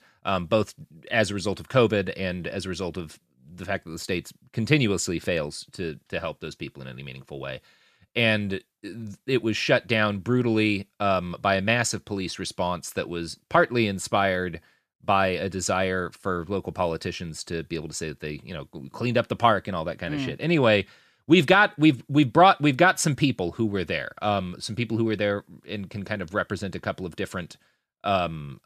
um, both as a result of COVID and as a result of. The fact that the state continuously fails to to help those people in any meaningful way, and it was shut down brutally um, by a massive police response that was partly inspired by a desire for local politicians to be able to say that they, you know, cleaned up the park and all that kind mm. of shit. Anyway, we've got we've we've brought we've got some people who were there, um, some people who were there and can kind of represent a couple of different um,